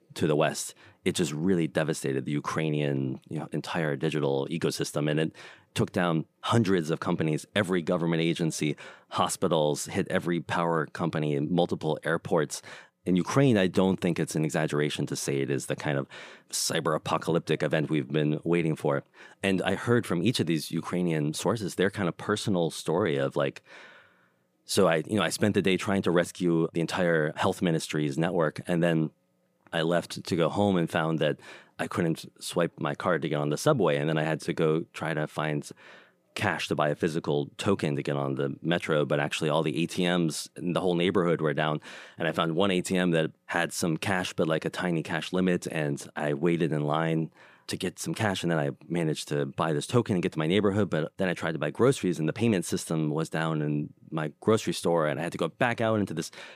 to the west it just really devastated the ukrainian you know, entire digital ecosystem and it took down hundreds of companies every government agency hospitals hit every power company multiple airports in ukraine i don't think it's an exaggeration to say it is the kind of cyber apocalyptic event we've been waiting for and i heard from each of these ukrainian sources their kind of personal story of like so I you know I spent the day trying to rescue the entire health ministry's network and then I left to go home and found that I couldn't swipe my card to get on the subway and then I had to go try to find cash to buy a physical token to get on the metro but actually all the ATMs in the whole neighborhood were down and I found one ATM that had some cash but like a tiny cash limit and I waited in line to get some cash, and then I managed to buy this token and get to my neighborhood. But then I tried to buy groceries, and the payment system was down in my grocery store, and I had to go back out into this